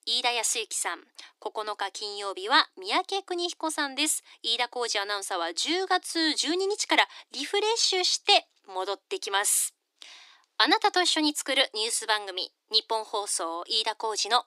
飯田康之さん。9日金曜日は、三宅邦彦さんです。飯田康二アナウンサーは、10月12日からリフレッシュして戻ってきます。あなたと一緒に作るニュース番組、日本放送飯田康二の